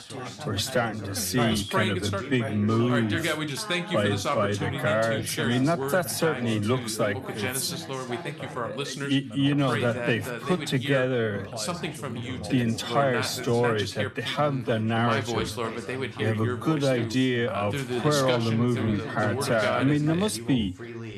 we're starting to see kind of a big move by by the guards. I mean, that, that certainly looks like it's, you know, that they've put together the entire story, that they have the narrative, they have a good idea of where all the moving parts are. I mean, there must be